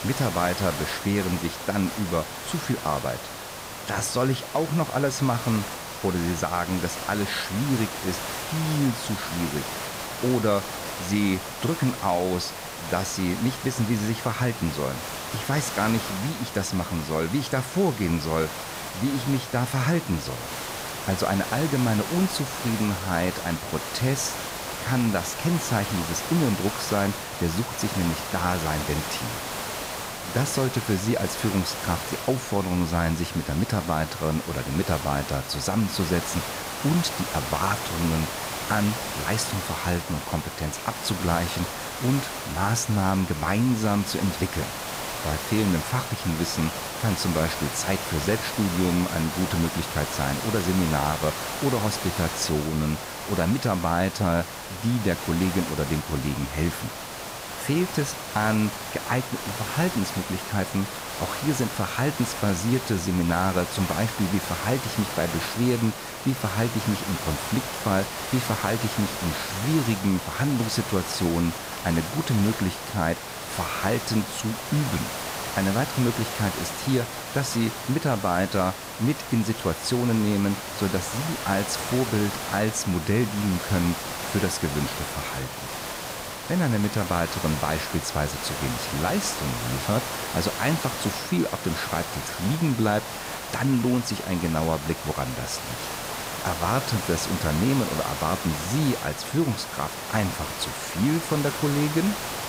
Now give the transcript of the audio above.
Mitarbeiter beschweren sich dann über zu viel Arbeit. Das soll ich auch noch alles machen? Oder sie sagen, dass alles schwierig ist, viel zu schwierig. Oder sie drücken aus, dass sie nicht wissen, wie sie sich verhalten sollen. Ich weiß gar nicht, wie ich das machen soll, wie ich da vorgehen soll, wie ich mich da verhalten soll. Also eine allgemeine Unzufriedenheit, ein Protest, kann das Kennzeichen dieses inneren Drucks sein, der sucht sich nämlich da sein Ventil. Das sollte für Sie als Führungskraft die Aufforderung sein, sich mit der Mitarbeiterin oder dem Mitarbeiter zusammenzusetzen und die Erwartungen an Leistung, Verhalten und Kompetenz abzugleichen und Maßnahmen gemeinsam zu entwickeln. Bei fehlendem fachlichen Wissen kann zum Beispiel Zeit für Selbststudium eine gute Möglichkeit sein, oder Seminare, oder Hospitationen, oder Mitarbeiter, die der Kollegin oder dem Kollegen helfen fehlt es an geeigneten Verhaltensmöglichkeiten. Auch hier sind verhaltensbasierte Seminare, zum Beispiel wie verhalte ich mich bei Beschwerden, wie verhalte ich mich im Konfliktfall, wie verhalte ich mich in schwierigen Verhandlungssituationen, eine gute Möglichkeit, Verhalten zu üben. Eine weitere Möglichkeit ist hier, dass Sie Mitarbeiter mit in Situationen nehmen, sodass Sie als Vorbild, als Modell dienen können für das gewünschte Verhalten. Wenn eine Mitarbeiterin beispielsweise zu wenig Leistung liefert, also einfach zu viel auf dem Schreibtisch liegen bleibt, dann lohnt sich ein genauer Blick, woran das liegt. Erwartet das Unternehmen oder erwarten Sie als Führungskraft einfach zu viel von der Kollegin?